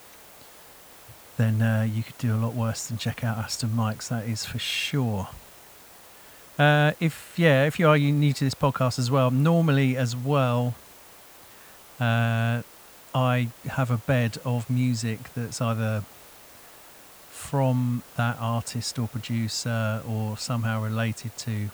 then uh, you could do a lot worse than check out Aston Mikes, that is for sure. Uh, if yeah, if you are you new to this podcast as well, normally as well, uh, I have a bed of music that's either from that artist or producer or somehow related to.